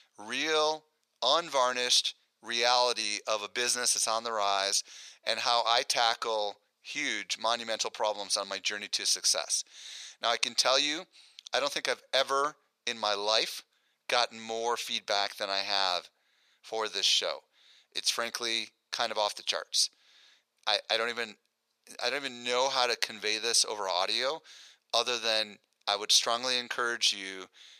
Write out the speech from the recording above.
real unvarnished reality of a business that's on the rise and how i tackle huge monumental problems on my journey to success now i can tell you i don't think i've ever in my life gotten more feedback than i have for this show it's frankly kind of off the charts i, I, don't, even, I don't even know how to convey this over audio other than i would strongly encourage you